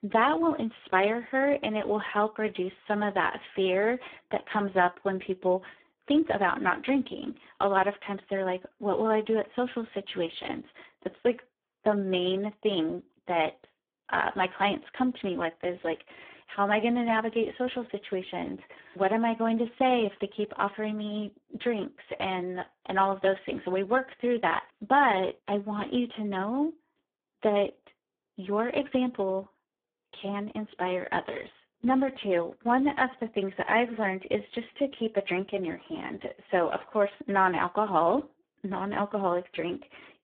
that will inspire her and it will help reduce some of that fear that comes up when people think about not drinking a lot of times they're like what will i do at social situations that's like the main thing that uh, my clients come to me with is like how am i going to navigate social situations what am i going to say if they keep offering me drinks and and all of those things and so we work through that but i want you to know that your example can inspire others. Number two, one of the things that I've learned is just to keep a drink in your hand. So, of course, non alcohol, non alcoholic drink